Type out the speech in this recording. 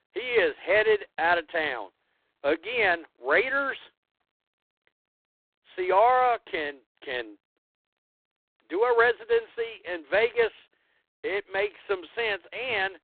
He is headed out of town. Again, Raiders, Ciara can, can do a residency in Vegas. It makes some sense. And